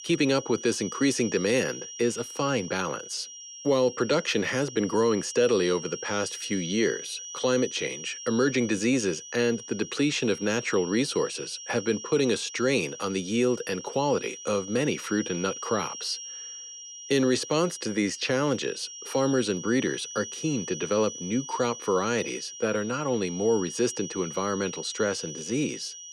keeping up with this increasing demand is a fine balance while production has been growing steadily over the past few years, climate change, emerging diseases, and the depletion of natural resources have been putting a strain on the yield and quality of many fruit and nut crops. In response to these challenges, farmers and breeders are keen to develop new crop varieties that are not only more resistant to environmental stress and disease,